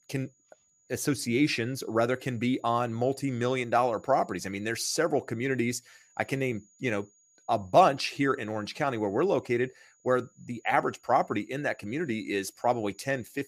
can associations rather can be on multi million dollar properties. I mean, there's several communities I can name. You know, a bunch here in Orange County where we're located where the average property in that community is probably 10